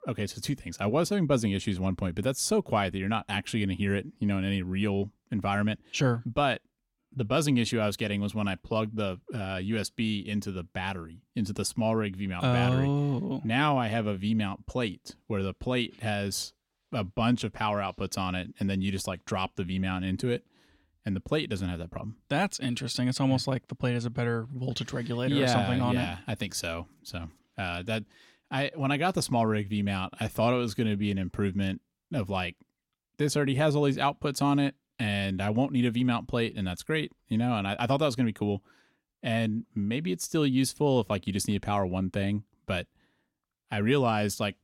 okay, so two things. I was having buzzing issues at one point, but that's so quiet that you're not actually going to hear it, you know, in any real environment. Sure. But the buzzing issue I was getting was when I plugged the uh, USB into the battery, into the small rig V mount oh. battery. Now I have a V mount plate where the plate has a bunch of power outputs on it. And then you just like drop the V mount into it and the plate doesn't have that problem. That's interesting. It's almost like the plate has a better voltage regulator yeah, or something on yeah, it. I think so. So, uh, that I, when I got the small rig V mount, I thought it was going to be an improvement of like, this already has all these outputs on it and I won't need a V mount plate. And that's great. You know? And I, I thought that was going to be cool. And maybe it's still useful if like you just need to power one thing, but I realized like,